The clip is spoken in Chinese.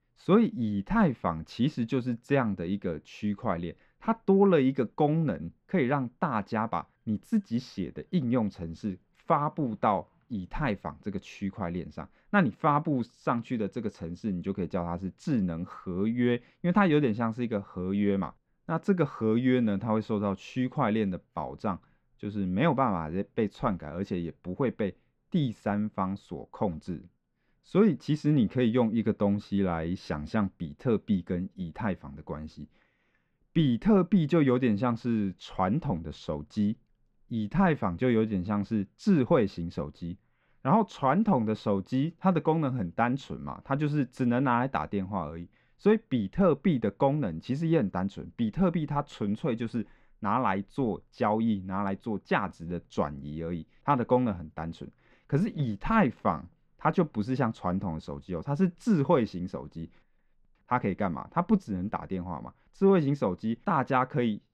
所以以太坊其实就是这样的一个区块链，它多了一个功能，可以让大家把你自己写的应用程式发布到。以太坊这个区块链上，那你发布上去的这个程式，你就可以叫它是智能合约，因为它有点像是一个合约嘛。那这个合约呢，它会受到区块链的保障，就是没有办法被篡改，而且也不会被第三方所控制。所以，其实你可以用一个东西来想象比特币跟以太坊的关系，比特币就有点像是传统的手机。以太坊就有点像是智慧型手机，然后传统的手机它的功能很单纯嘛，它就是只能拿来打电话而已。所以比特币的功能其实也很单纯，比特币它纯粹就是拿来做交易、拿来做价值的转移而已，它的功能很单纯。可是以太坊它就不是像传统的手机哦，它是智慧型手机，它可以干嘛？它不只能打电话嘛？智慧型手机大家可以